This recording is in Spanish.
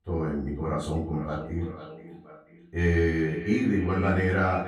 en mi corazón compartir eh, y de igual manera